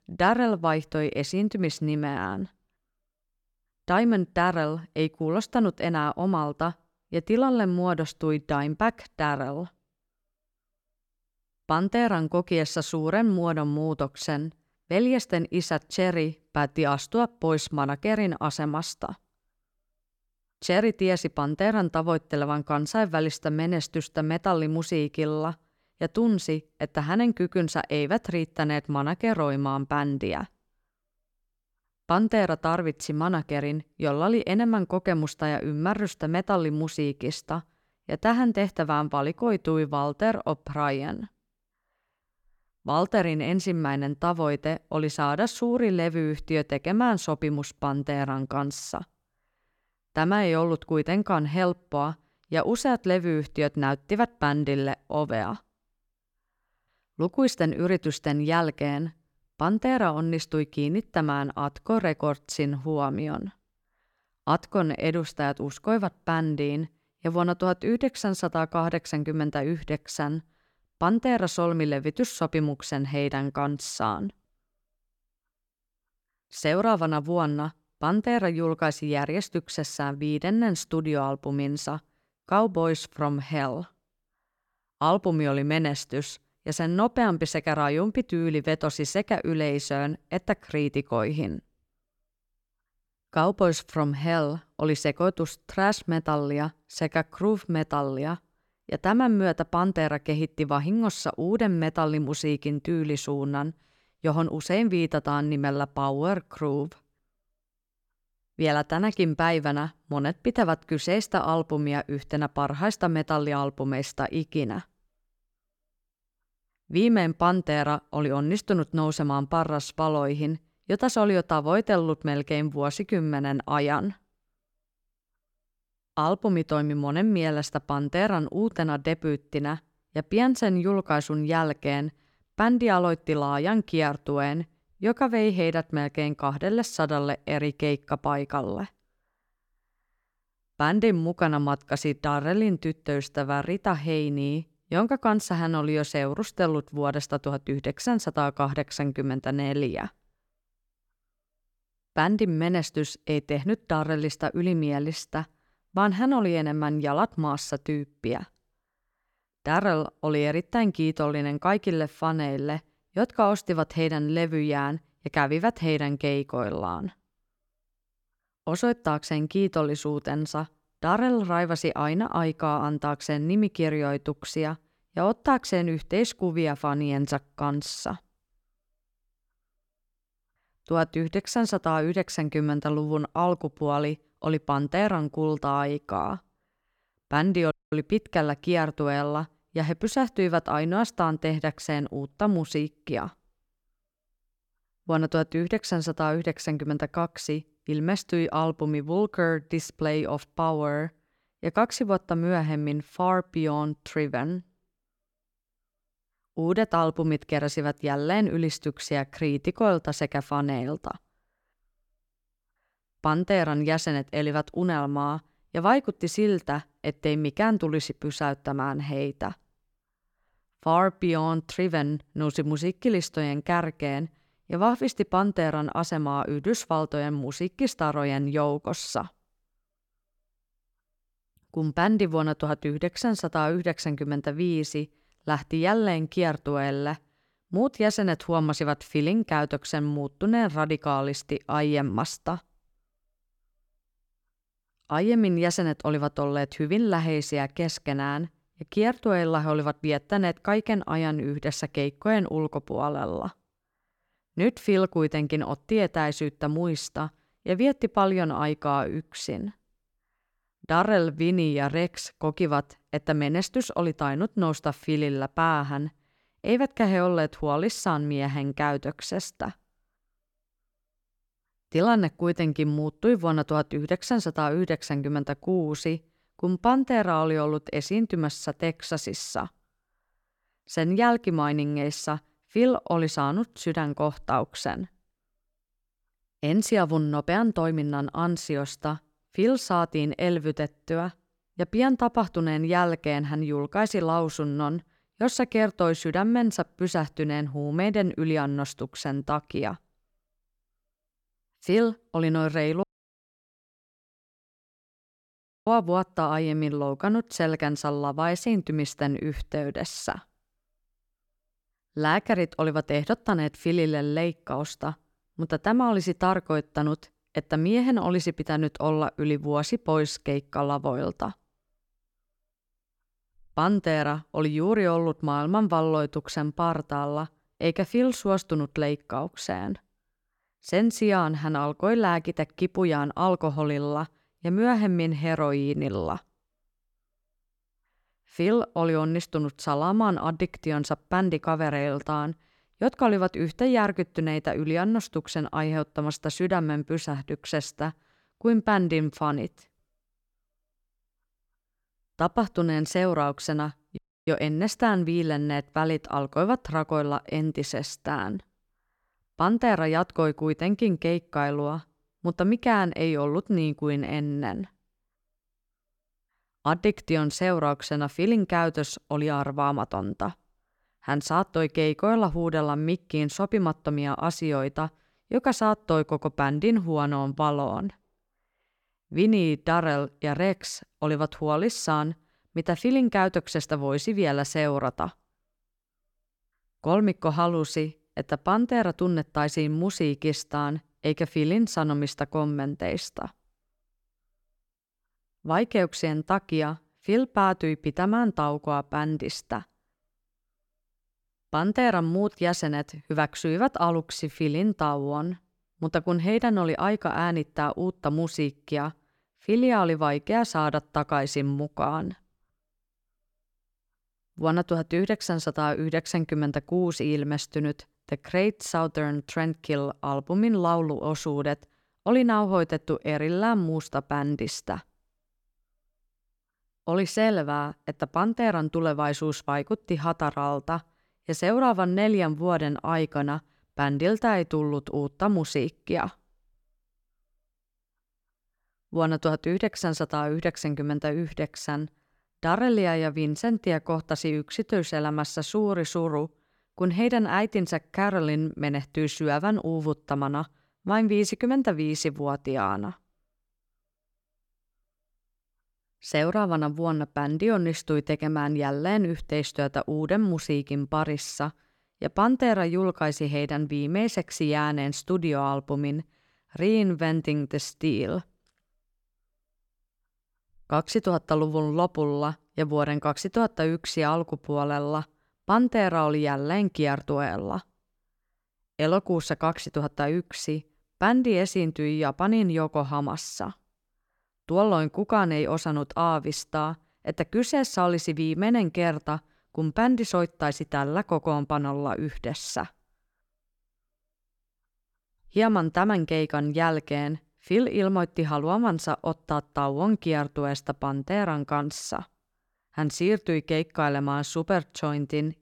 Darrell vaihtoi esiintymisnimeään – Diamond Darrell ei kuulostanut enää omalta ja tilalle muodostui Diamond Darrell. Panteran kokiessa suuren muodonmuutoksen, veljesten isä Cherry päätti astua pois Manakerin asemasta. Cherry tiesi Panteran tavoittelevan kansainvälistä menestystä metallimusiikilla ja tunsi, että hänen kykynsä eivät riittäneet Manakeroimaan bändiä. Pantera tarvitsi manakerin, jolla oli enemmän kokemusta ja ymmärrystä metallimusiikista, ja tähän tehtävään valikoitui Walter O'Brien. Walterin ensimmäinen tavoite oli saada suuri levyyhtiö tekemään sopimus Panteran kanssa. Tämä ei ollut kuitenkaan helppoa, ja useat levyyhtiöt näyttivät bändille ovea. Lukuisten yritysten jälkeen Pantera onnistui kiinnittämään Atko Recordsin huomion. Atkon edustajat uskoivat bändiin ja vuonna 1989 Pantera solmi levityssopimuksen heidän kanssaan. Seuraavana vuonna Pantera julkaisi järjestyksessään viidennen studioalbuminsa Cowboys from Hell. Albumi oli menestys, ja sen nopeampi sekä rajumpi tyyli vetosi sekä yleisöön että kriitikoihin. Cowboys from Hell oli sekoitus trash-metallia sekä groove-metallia, ja tämän myötä Pantera kehitti vahingossa uuden metallimusiikin tyylisuunnan, johon usein viitataan nimellä Power Groove. Vielä tänäkin päivänä monet pitävät kyseistä albumia yhtenä parhaista metallialbumeista ikinä. Viimein Pantera oli onnistunut nousemaan paloihin, jota se oli jo tavoitellut melkein vuosikymmenen ajan. Albumi toimi monen mielestä Panteran uutena debyyttinä ja pian sen julkaisun jälkeen bändi aloitti laajan kiertueen, joka vei heidät melkein kahdelle sadalle eri keikkapaikalle. Bändin mukana matkasi Darrellin tyttöystävä Rita Heiniä, jonka kanssa hän oli jo seurustellut vuodesta 1984. Bändin menestys ei tehnyt tarrellista ylimielistä, vaan hän oli enemmän jalat maassa tyyppiä. Darrell oli erittäin kiitollinen kaikille faneille, jotka ostivat heidän levyjään ja kävivät heidän keikoillaan. Osoittaakseen kiitollisuutensa Darrell raivasi aina aikaa antaakseen nimikirjoituksia ja ottaakseen yhteiskuvia faniensa kanssa. 1990-luvun alkupuoli oli Panteran kulta-aikaa. Bändi oli pitkällä kiertueella ja he pysähtyivät ainoastaan tehdäkseen uutta musiikkia. Vuonna 1992 ilmestyi albumi Vulgar Display of Power ja kaksi vuotta myöhemmin Far Beyond Driven. Uudet albumit keräsivät jälleen ylistyksiä kriitikoilta sekä faneilta. Panteeran jäsenet elivät unelmaa ja vaikutti siltä, ettei mikään tulisi pysäyttämään heitä. Far Beyond Driven nousi musiikkilistojen kärkeen ja vahvisti Panteran asemaa Yhdysvaltojen musiikkistarojen joukossa. Kun Bandi vuonna 1995 lähti jälleen kiertueelle, muut jäsenet huomasivat Filin käytöksen muuttuneen radikaalisti aiemmasta. Aiemmin jäsenet olivat olleet hyvin läheisiä keskenään, ja kiertueilla he olivat viettäneet kaiken ajan yhdessä keikkojen ulkopuolella. Nyt Phil kuitenkin otti etäisyyttä muista ja vietti paljon aikaa yksin. Darrell, Vini ja Rex kokivat, että menestys oli tainnut nousta Filillä päähän, eivätkä he olleet huolissaan miehen käytöksestä. Tilanne kuitenkin muuttui vuonna 1996, kun Pantera oli ollut esiintymässä Teksasissa. Sen jälkimainingeissa Phil oli saanut sydänkohtauksen. Ensiavun nopean toiminnan ansiosta Phil saatiin elvytettyä ja pian tapahtuneen jälkeen hän julkaisi lausunnon, jossa kertoi sydämensä pysähtyneen huumeiden yliannostuksen takia. Phil oli noin reilua vuotta aiemmin loukannut selkänsä lavaisiintymisten yhteydessä. Lääkärit olivat ehdottaneet Philille leikkausta, mutta tämä olisi tarkoittanut, että miehen olisi pitänyt olla yli vuosi pois keikkalavoilta. Pantera oli juuri ollut maailman partaalla, eikä Phil suostunut leikkaukseen. Sen sijaan hän alkoi lääkitä kipujaan alkoholilla ja myöhemmin heroiinilla. Phil oli onnistunut salamaan addiktionsa bändikavereiltaan jotka olivat yhtä järkyttyneitä yliannostuksen aiheuttamasta sydämen pysähdyksestä kuin bändin fanit. Tapahtuneen seurauksena jo ennestään viilenneet välit alkoivat rakoilla entisestään. Pantera jatkoi kuitenkin keikkailua, mutta mikään ei ollut niin kuin ennen. Addiktion seurauksena Filin käytös oli arvaamatonta. Hän saattoi keikoilla huudella mikkiin sopimattomia asioita, joka saattoi koko bändin huonoon valoon. Vini, Darrell ja Rex olivat huolissaan, mitä Filin käytöksestä voisi vielä seurata. Kolmikko halusi, että Pantera tunnettaisiin musiikistaan eikä Philin sanomista kommenteista. Vaikeuksien takia Phil päätyi pitämään taukoa bändistä. Panteeran muut jäsenet hyväksyivät aluksi Filin tauon, mutta kun heidän oli aika äänittää uutta musiikkia, Filia oli vaikea saada takaisin mukaan. Vuonna 1996 ilmestynyt The Great Southern Trendkill-albumin lauluosuudet oli nauhoitettu erillään muusta bändistä. Oli selvää, että Panteeran tulevaisuus vaikutti hataralta – ja seuraavan neljän vuoden aikana bändiltä ei tullut uutta musiikkia. Vuonna 1999 Darelia ja Vincentia kohtasi yksityiselämässä suuri suru, kun heidän äitinsä Carolyn menehtyi syövän uuvuttamana vain 55-vuotiaana. Seuraavana vuonna bändi onnistui tekemään jälleen yhteistyötä uuden musiikin parissa, ja Pantera julkaisi heidän viimeiseksi jääneen studioalbumin Reinventing the Steel. 2000-luvun lopulla ja vuoden 2001 alkupuolella Pantera oli jälleen kiertueella. Elokuussa 2001 bändi esiintyi Japanin Jokohamassa. Tuolloin kukaan ei osannut aavistaa, että kyseessä olisi viimeinen kerta, kun bändi soittaisi tällä kokoonpanolla yhdessä. Hieman tämän keikan jälkeen Phil ilmoitti haluamansa ottaa tauon kiertueesta Panteran kanssa. Hän siirtyi keikkailemaan Superjointin